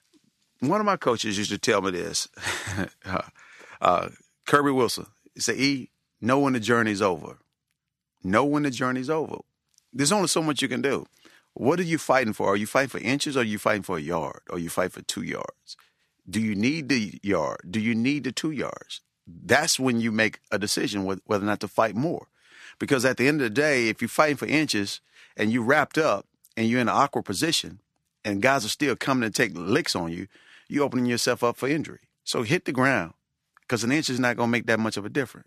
– one of my coaches used to tell me this. uh, Kirby Wilson. He said, E, know when the journey's over. Know when the journey's over. There's only so much you can do. What are you fighting for? Are you fighting for inches or are you fighting for a yard? Are you fighting for two yards? Do you need the yard? Do you need the two yards? That's when you make a decision whether or not to fight more. Because at the end of the day, if you're fighting for inches and you're wrapped up and you're in an awkward position and guys are still coming to take licks on you, you're opening yourself up for injury. So hit the ground because an inch is not going to make that much of a